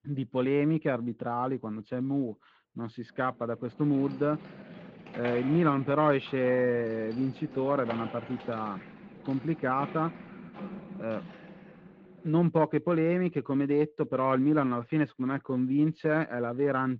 di polemiche arbitrali. Quando c'è MU non si scappa da questo mood. Eh, il Milan, però, esce vincitore da una partita complicata. Eh, non poche polemiche come detto però il Milan alla fine secondo me convince, è la vera